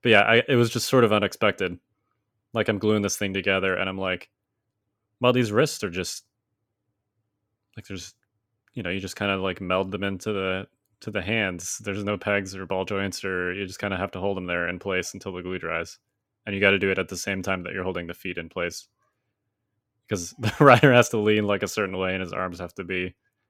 But yeah, I it was just sort of unexpected. Like I'm gluing this thing together and I'm like, well, these wrists are just like there's you know you just kind of like meld them into the to the hands there's no pegs or ball joints or you just kind of have to hold them there in place until the glue dries and you got to do it at the same time that you're holding the feet in place cuz the rider has to lean like a certain way and his arms have to be